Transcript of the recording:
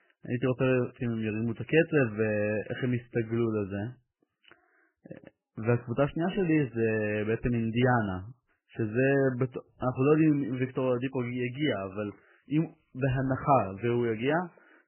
הייתי רוצה לראות אם הם ירימו את הקצב ואיך הם יסתגלו לזה. והקבוצה השנייה שלי זה בעצם אינדיאנה, שזה, אנחנו לא יודעים אם ויקטור הדיפו יגיע, אבל אם בהנחה והוא יגיע,